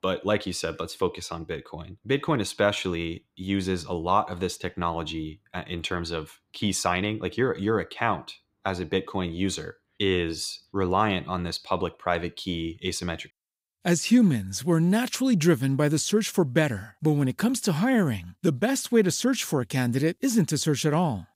But like you said, let's focus on Bitcoin. Bitcoin especially uses a lot of this technology in terms of key signing. Like your your account as a Bitcoin user is reliant on this public private key asymmetric. As humans, we're naturally driven by the search for better. But when it comes to hiring, the best way to search for a candidate isn't to search at all.